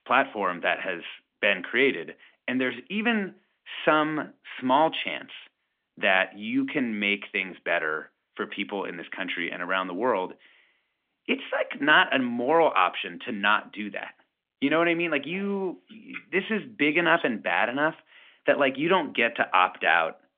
platform that has been created and there's even some small chance that you can make things better for people in this country and around the world it's like not a moral option to not do that you know what i mean like you this is big enough and bad enough that like you don't get to opt out